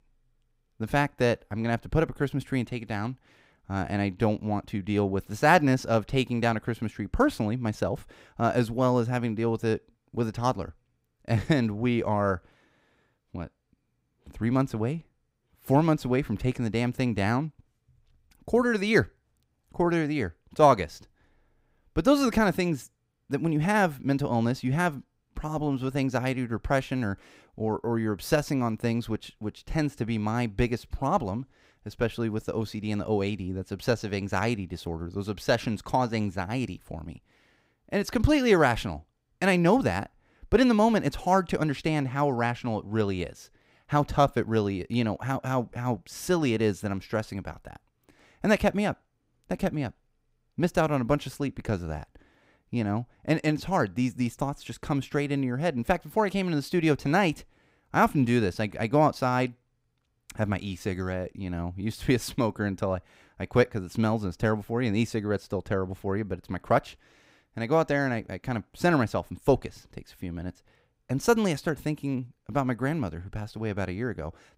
the fact that i'm going to have to put up a christmas tree and take it down. Uh, and I don't want to deal with the sadness of taking down a Christmas tree personally, myself, uh, as well as having to deal with it with a toddler. And we are what three months away, four months away from taking the damn thing down. Quarter of the year, quarter of the year. It's August. But those are the kind of things that when you have mental illness, you have problems with anxiety or depression, or or or you're obsessing on things, which which tends to be my biggest problem especially with the OCD and the OAD, that's obsessive anxiety disorder. Those obsessions cause anxiety for me. And it's completely irrational. And I know that. But in the moment, it's hard to understand how irrational it really is. How tough it really, is. you know, how, how how silly it is that I'm stressing about that. And that kept me up. That kept me up. Missed out on a bunch of sleep because of that. You know? And, and it's hard. These, these thoughts just come straight into your head. In fact, before I came into the studio tonight, I often do this. I, I go outside, have my e cigarette, you know. I used to be a smoker until I, I quit because it smells and it's terrible for you. And e cigarette's still terrible for you, but it's my crutch. And I go out there and I, I kind of center myself and focus. It takes a few minutes. And suddenly I start thinking about my grandmother who passed away about a year ago.